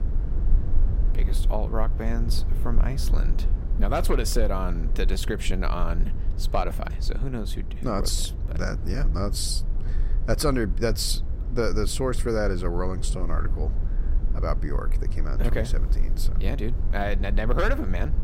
biggest alt rock bands from Iceland. Now that's what it said on the description on Spotify. So who knows who, who no, wrote that? But... that yeah, that's no, that's under that's the the source for that is a Rolling Stone article about Bjork that came out in okay. 2017. So yeah, dude, I'd, I'd never heard of him. Man,